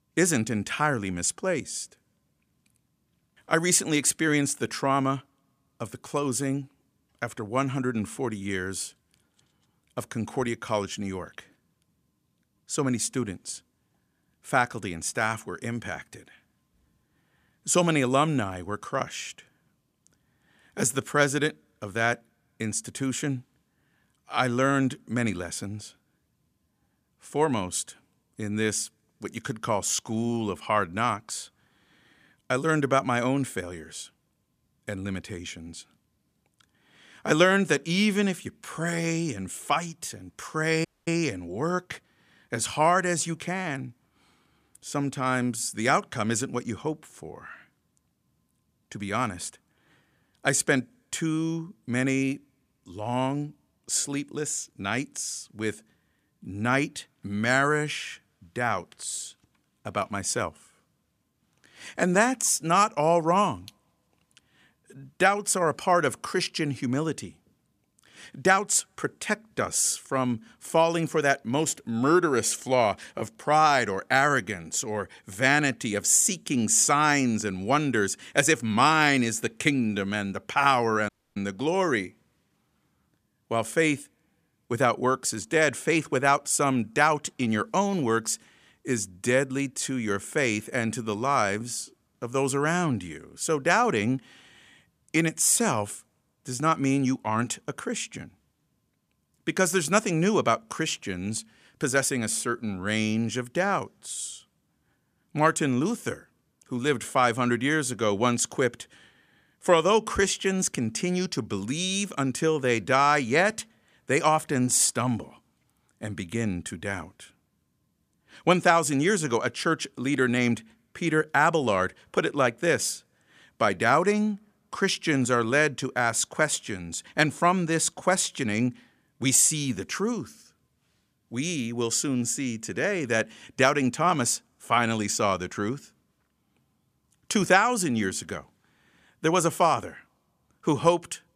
isn't entirely misplaced. I recently experienced the trauma of the closing after 140 years of Concordia College, New York. So many students, faculty, and staff were impacted. So many alumni were crushed. As the president of that institution, I learned many lessons. Foremost, in this what you could call school of hard knocks, I learned about my own failures and limitations. I learned that even if you pray and fight and pray and work as hard as you can, sometimes the outcome isn't what you hope for. To be honest, I spent too many long, sleepless nights with nightmarish doubts about myself. And that's not all wrong. Doubts are a part of Christian humility. Doubts protect us from falling for that most murderous flaw of pride or arrogance or vanity of seeking signs and wonders as if mine is the kingdom and the power and the glory. While faith without works is dead, faith without some doubt in your own works is deadly to your faith and to the lives of those around you. So, doubting in itself does not mean you aren't a Christian. Because there's nothing new about Christians possessing a certain range of doubts. Martin Luther, who lived 500 years ago, once quipped For although Christians continue to believe until they die, yet they often stumble and begin to doubt. 1,000 years ago, a church leader named Peter Abelard put it like this By doubting, Christians are led to ask questions, and from this questioning, we see the truth. We will soon see today that doubting Thomas finally saw the truth. 2,000 years ago, there was a father who hoped